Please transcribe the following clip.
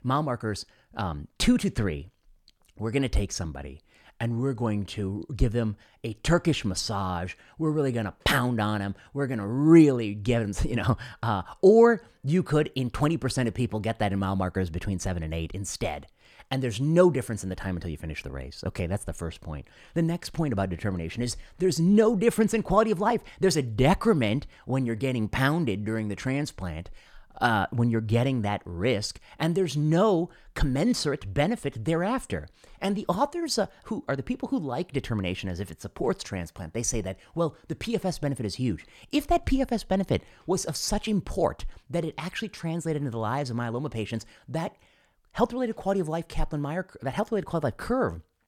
mile markers um, two to three we're going to take somebody and we're going to give them a turkish massage we're really going to pound on them we're going to really give them you know uh, or you could in 20% of people get that in mile markers between 7 and 8 instead and there's no difference in the time until you finish the race okay that's the first point the next point about determination is there's no difference in quality of life there's a decrement when you're getting pounded during the transplant When you're getting that risk, and there's no commensurate benefit thereafter, and the authors, uh, who are the people who like determination as if it supports transplant, they say that well, the PFS benefit is huge. If that PFS benefit was of such import that it actually translated into the lives of myeloma patients, that health-related quality of life Kaplan-Meyer, that health-related quality of life curve